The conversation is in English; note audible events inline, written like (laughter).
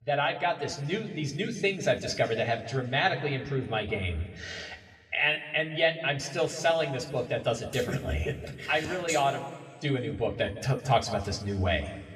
that I've got this new these new things I've discovered that have dramatically improved my game and and yet I'm still selling this book that does it differently (laughs) yeah. I really ought to. Do a new book that t- talks about this new way.